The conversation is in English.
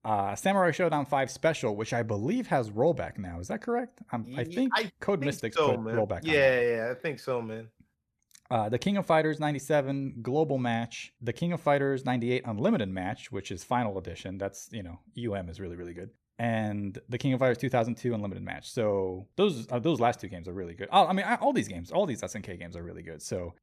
Samurai Showdown Five Special, which I believe has rollback now. Is that correct? I'm, I yeah, think I Code think Mystics so, put rollback. Yeah, on yeah, I think so, man. Uh, the King of Fighters ninety-seven global match. The King of Fighters ninety-eight unlimited match, which is final edition. That's you know U.M. is really really good and the King of Fighters 2002 unlimited match. So those uh, those last two games are really good. I'll, I mean I, all these games, all these SNK games are really good. So